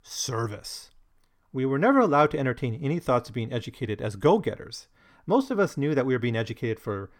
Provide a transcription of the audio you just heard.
Service we were never allowed to entertain any thoughts of being educated as go-getters most of us knew that we were being educated for